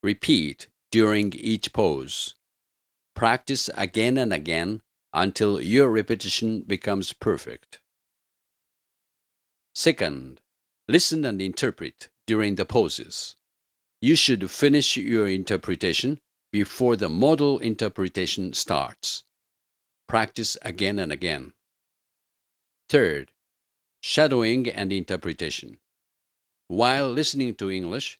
repeat during each pause. Practice again and again until your repetition becomes perfect. Second, listen and interpret during the pauses. You should finish your interpretation before the model interpretation starts practice again and again third shadowing and interpretation while listening to english